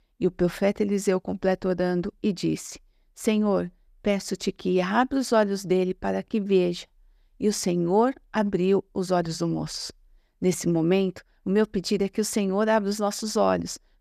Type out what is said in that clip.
E o profeta Eliseu completou orando e disse, Senhor, peço-te que abra os olhos dele para que veja. E o Senhor abriu os olhos do moço. Nesse momento, o meu pedido é que o Senhor abra os nossos olhos.